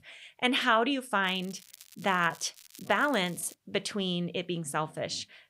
and how do you find that balance between it being selfish